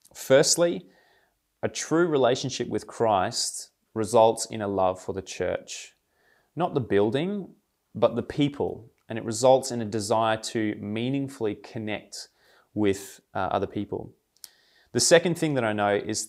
Firstly, a true relationship with Christ results in a love for the church, not the building, but the people. And it results in a desire to meaningfully connect with uh, other people. The second thing that I know is